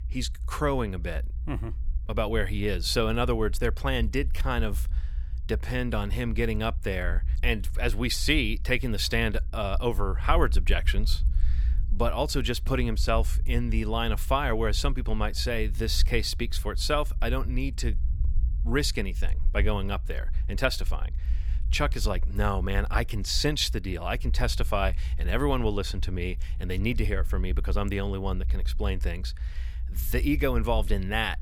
he's crowing a bit mm-hmm. about where he is. So, in other words, their plan did kind of depend on him getting up there and, as we see, taking the stand uh, over Howard's objections, but also just putting himself in the line of fire. Whereas some people might say, this case speaks for itself. I don't need to. Risk anything by going up there and testifying. Chuck is like, no, man, I can cinch the deal. I can testify and everyone will listen to me and they need to hear it from me because I'm the only one that can explain things. The ego involved in that